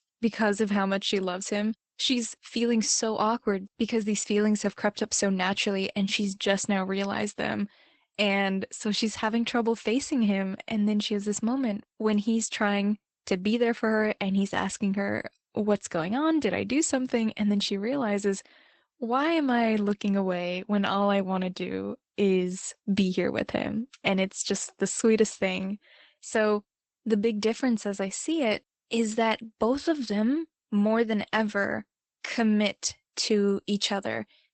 because of how much she loves him. She's feeling so awkward because these feelings have crept up so naturally and she's just now realized them. And so she's having trouble facing him. And then she has this moment when he's trying to be there for her and he's asking her, What's going on? Did I do something? And then she realizes, Why am I looking away when all I want to do is be here with him? And it's just the sweetest thing. So the big difference as I see it is that both of them more than ever commit to each other